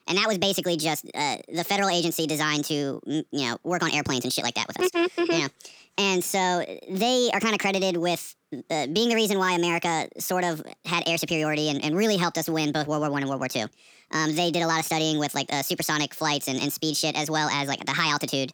and that was basically just uh, the federal agency designed to you know work on airplanes and shit like that with us, mm-hmm, mm-hmm. you know. And so they are kind of credited with. Uh, being the reason why America sort of had air superiority and, and really helped us win both World War I and World War II. Um, they did a lot of studying with like uh, supersonic flights and, and speed shit as well as like the high altitude